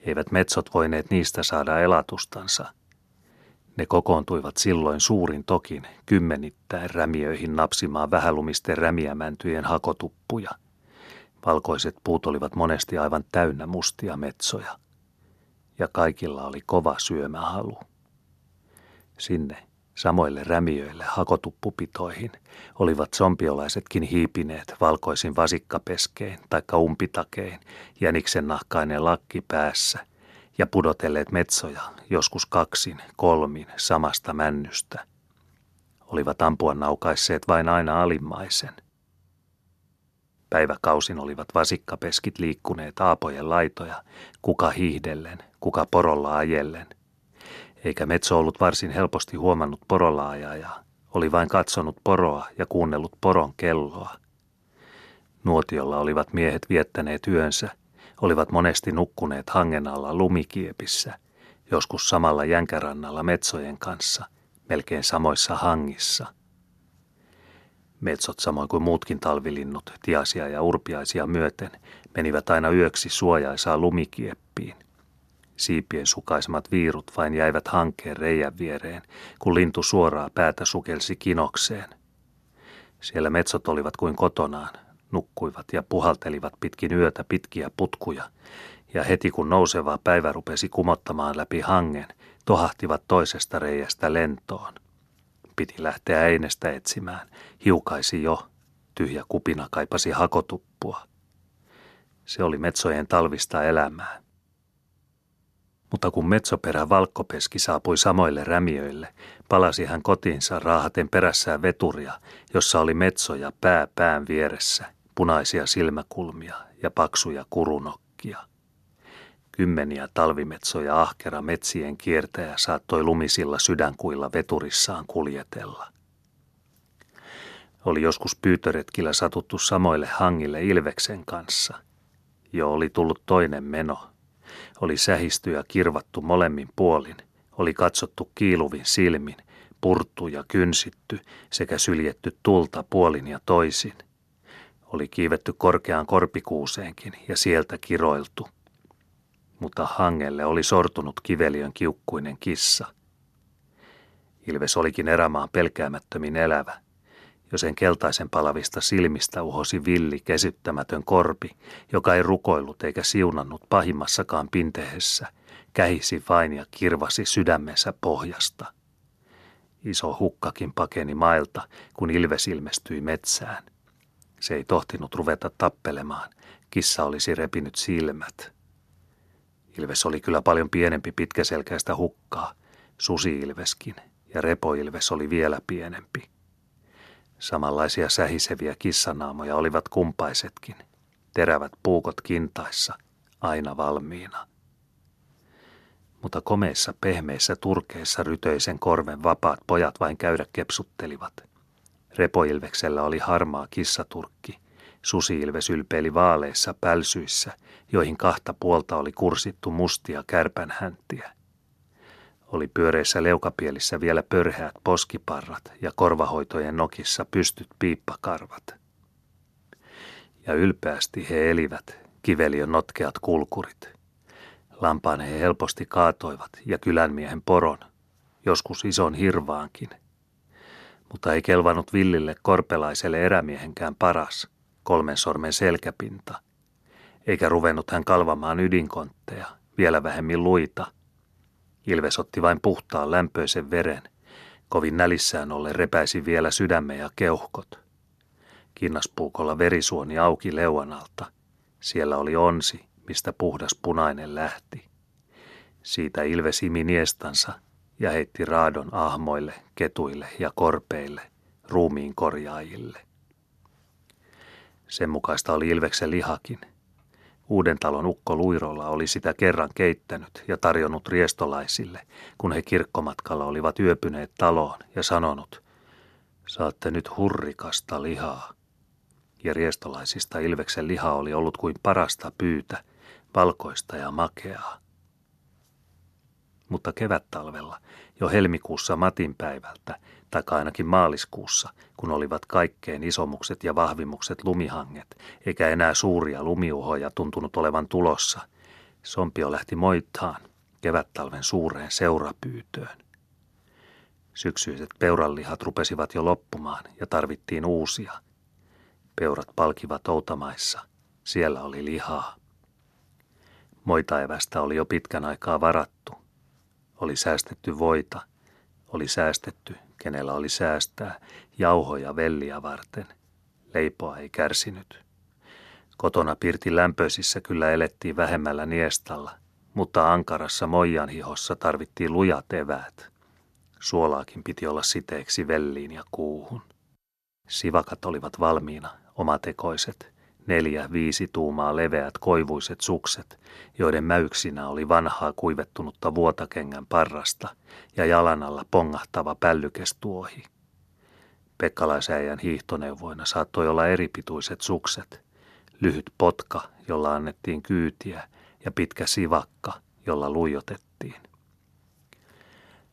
eivät metsot voineet niistä saada elatustansa – ne kokoontuivat silloin suurin tokin kymmenittäin rämiöihin napsimaan vähälumisten rämiämääntyjen hakotuppuja. Valkoiset puut olivat monesti aivan täynnä mustia metsoja, ja kaikilla oli kova syömähalu. Sinne, samoille rämiöille hakotuppupitoihin, olivat zombiolaisetkin hiipineet valkoisin vasikkapeskeen tai umpitakeen, jäniksen nahkainen lakki päässä, ja pudotelleet metsoja joskus kaksin, kolmin samasta männystä. Olivat ampua naukaisseet vain aina alimmaisen. Päiväkausin olivat vasikkapeskit liikkuneet aapojen laitoja, kuka hiihdellen, kuka porolla ajellen. Eikä metso ollut varsin helposti huomannut porolla oli vain katsonut poroa ja kuunnellut poron kelloa. Nuotiolla olivat miehet viettäneet työnsä, olivat monesti nukkuneet hangen alla lumikiepissä – joskus samalla jänkärannalla metsojen kanssa, melkein samoissa hangissa. Metsot, samoin kuin muutkin talvilinnut, tiasia ja urpiaisia myöten, menivät aina yöksi suojaisaa lumikieppiin. Siipien sukaisemat viirut vain jäivät hankkeen reijän viereen, kun lintu suoraa päätä sukelsi kinokseen. Siellä metsot olivat kuin kotonaan, nukkuivat ja puhaltelivat pitkin yötä pitkiä putkuja, ja heti kun nouseva päivä rupesi kumottamaan läpi hangen, tohahtivat toisesta reiästä lentoon. Piti lähteä einestä etsimään, hiukaisi jo, tyhjä kupina kaipasi hakotuppua. Se oli metsojen talvista elämää. Mutta kun metsoperä valkkopeski saapui samoille rämiöille, palasi hän kotiinsa raahaten perässään veturia, jossa oli metsoja pääpään vieressä, punaisia silmäkulmia ja paksuja kurunokkia. Kymmeniä talvimetsoja ahkera metsien kiertäjä saattoi lumisilla sydänkuilla veturissaan kuljetella. Oli joskus pyytöretkillä satuttu samoille hangille Ilveksen kanssa. Jo oli tullut toinen meno. Oli sähisty ja kirvattu molemmin puolin. Oli katsottu kiiluvin silmin, purttu ja kynsitty sekä syljetty tulta puolin ja toisin. Oli kiivetty korkeaan korpikuuseenkin ja sieltä kiroiltu, mutta hangelle oli sortunut kiveliön kiukkuinen kissa. Ilves olikin erämaan pelkäämättömin elävä, jo sen keltaisen palavista silmistä uhosi villi kesyttämätön korpi, joka ei rukoillut eikä siunannut pahimmassakaan pintehessä, kähisi vain ja kirvasi sydämensä pohjasta. Iso hukkakin pakeni mailta, kun Ilves ilmestyi metsään. Se ei tohtinut ruveta tappelemaan, kissa olisi repinyt silmät. Ilves oli kyllä paljon pienempi pitkäselkäistä hukkaa, susiilveskin ja repoilves oli vielä pienempi. Samanlaisia sähiseviä kissanaamoja olivat kumpaisetkin, terävät puukot kintaissa, aina valmiina. Mutta komeissa, pehmeissä turkeissa rytöisen korven vapaat pojat vain käydä kepsuttelivat. Repoilveksellä oli harmaa kissaturkki susiilves ylpeili vaaleissa pälsyissä, joihin kahta puolta oli kursittu mustia kärpänhäntiä. Oli pyöreissä leukapielissä vielä pörheät poskiparrat ja korvahoitojen nokissa pystyt piippakarvat. Ja ylpeästi he elivät, kiveliön notkeat kulkurit. Lampaan he helposti kaatoivat ja kylänmiehen poron, joskus ison hirvaankin. Mutta ei kelvanut villille korpelaiselle erämiehenkään paras, Kolmen sormen selkäpinta. Eikä ruvennut hän kalvamaan ydinkontteja, vielä vähemmin luita. Ilves otti vain puhtaan lämpöisen veren, kovin nälissään olle repäisi vielä sydämme ja keuhkot. Kinnaspuukolla verisuoni auki leuanalta, siellä oli onsi, mistä puhdas punainen lähti. Siitä ilvesi niestansa ja heitti raadon ahmoille, ketuille ja korpeille, ruumiin korjaajille. Sen mukaista oli Ilveksen lihakin. Uuden talon ukko Luirola oli sitä kerran keittänyt ja tarjonnut riestolaisille, kun he kirkkomatkalla olivat yöpyneet taloon ja sanonut, saatte nyt hurrikasta lihaa. Ja riestolaisista Ilveksen liha oli ollut kuin parasta pyytä, valkoista ja makeaa. Mutta kevät-talvella, jo helmikuussa matinpäivältä, Taka ainakin maaliskuussa, kun olivat kaikkein isomukset ja vahvimukset lumihanget, eikä enää suuria lumiuhoja tuntunut olevan tulossa, Sompio lähti moitaan, kevättalven suureen seurapyytöön. Syksyiset peuranlihat rupesivat jo loppumaan ja tarvittiin uusia. Peurat palkivat Outamaissa, siellä oli lihaa. Moitaevästä oli jo pitkän aikaa varattu. Oli säästetty voita, oli säästetty kenellä oli säästää jauhoja velliä varten. Leipoa ei kärsinyt. Kotona pirti lämpöisissä kyllä elettiin vähemmällä niestalla, mutta ankarassa moijan hihossa tarvittiin lujat eväät. Suolaakin piti olla siteeksi velliin ja kuuhun. Sivakat olivat valmiina, omatekoiset, neljä viisi tuumaa leveät koivuiset sukset, joiden mäyksinä oli vanhaa kuivettunutta vuotakengän parrasta ja jalan alla pongahtava pällykestuohi. Pekkalaisäijän hiihtoneuvoina saattoi olla eripituiset sukset, lyhyt potka, jolla annettiin kyytiä, ja pitkä sivakka, jolla luijotettiin.